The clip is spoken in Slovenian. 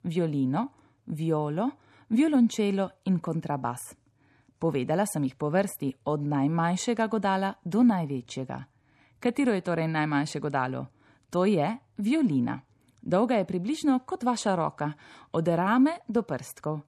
violino, violo, violončelo in kontrabas. Povedala sem jih po vrsti, od najmanjšega Godala do največjega. Katero je torej najmanjše Godalo? To je. Violina, dolga je približno kot vaša roka, od rame do prstkov,